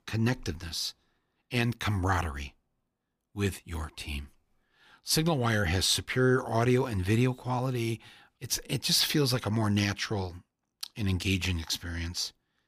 connectedness and camaraderie with your team. SignalWire has superior audio and video quality. It's, it just feels like a more natural and engaging experience,